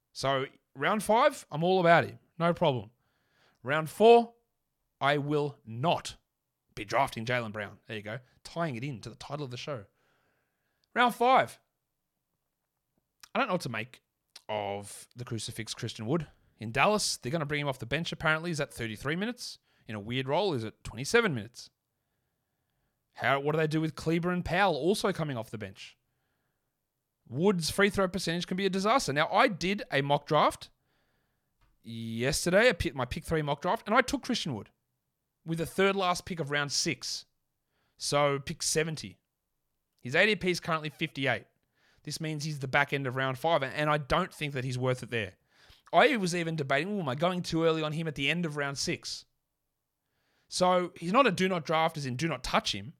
So round five, I'm all about him. No problem. Round four, I will not be drafting Jalen Brown. There you go. Tying it in to the title of the show. Round five. I don't know what to make of the crucifix Christian Wood. In Dallas, they're gonna bring him off the bench, apparently. Is that thirty three minutes? In a weird role, is it 27 minutes? How what do they do with Kleber and Powell also coming off the bench? Wood's free throw percentage can be a disaster. Now, I did a mock draft yesterday, a pick, my pick three mock draft, and I took Christian Wood with the third last pick of round six. So pick 70. His ADP is currently 58. This means he's the back end of round five, and I don't think that he's worth it there. I was even debating am I going too early on him at the end of round six? So he's not a do not draft as in do not touch him,